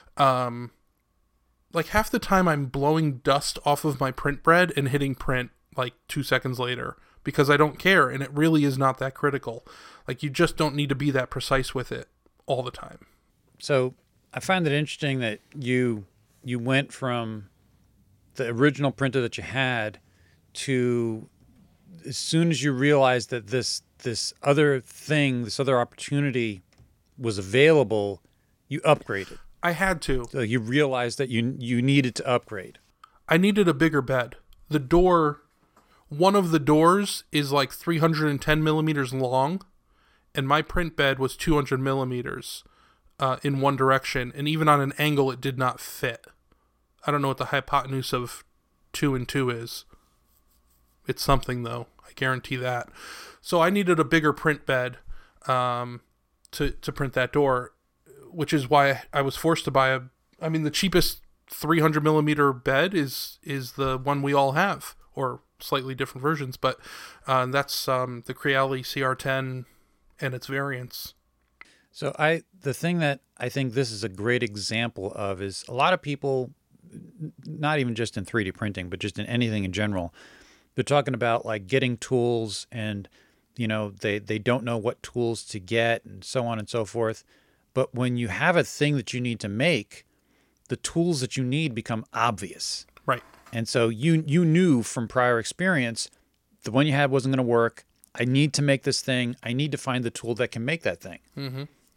um, like half the time I'm blowing dust off of my print bread and hitting print like two seconds later because i don't care and it really is not that critical like you just don't need to be that precise with it all the time so i find it interesting that you you went from the original printer that you had to as soon as you realized that this this other thing this other opportunity was available you upgraded i had to so you realized that you you needed to upgrade i needed a bigger bed the door one of the doors is like 310 millimeters long and my print bed was 200 millimeters uh, in one direction and even on an angle it did not fit i don't know what the hypotenuse of 2 and 2 is it's something though i guarantee that so i needed a bigger print bed um, to, to print that door which is why i was forced to buy a i mean the cheapest 300 millimeter bed is is the one we all have or Slightly different versions, but uh, that's um, the Creality CR10 and its variants. So, I the thing that I think this is a great example of is a lot of people, not even just in 3D printing, but just in anything in general, they're talking about like getting tools, and you know, they they don't know what tools to get, and so on and so forth. But when you have a thing that you need to make, the tools that you need become obvious. Right. And so you you knew from prior experience, the one you had wasn't going to work. I need to make this thing. I need to find the tool that can make that thing. Mm-hmm.